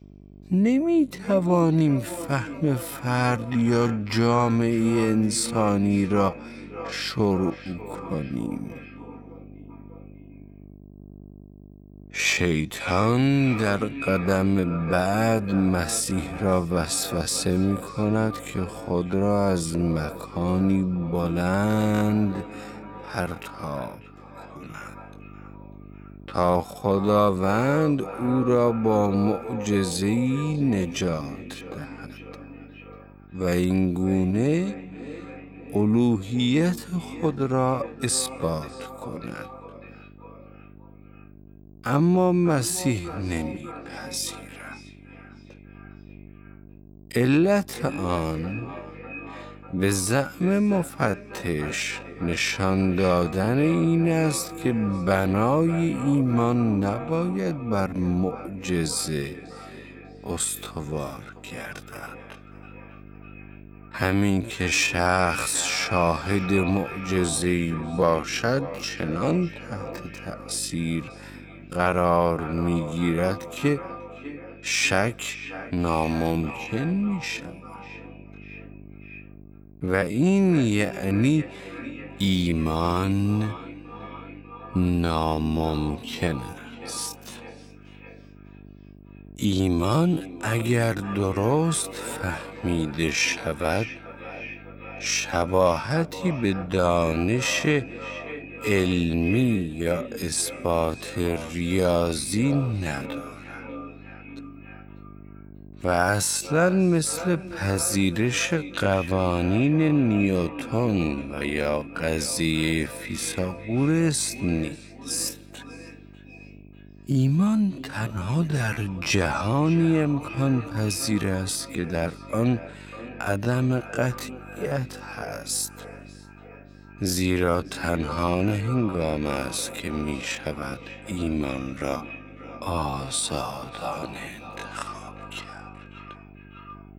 نمی توانیم فهم فرد یا جامعه انسانی را شروع کنیم. شیطان در قدم بعد مسیح را وسوسه می کند که خود را از مکانی بلند پرتاب کند. تا خداوند او را با معجزه نجات دهد و این گونه خود را اثبات کند اما مسیح نمی پذیرند. علت آن به زعم مفتش نشان دادن این است که بنای ایمان نباید بر معجزه استوار گردد همین که شخص شاهد معجزه باشد چنان تحت تأثیر قرار میگیرد که شک ناممکن می شود و این یعنی ایمان ناممکن است. ایمان اگر درست فهمیده شود، شباهتی به دانش علمی یا اثبات ریاضی ندارد. و اصلا مثل پذیرش قوانین نیوتون و یا قضیه فیساغورس نیست. ایمان تنها در جهانی امکان پذیر است که در آن عدم قطعیت هست، زیرا تنها هنگام است که می شود ایمان را آزادانه انتخاب کرد.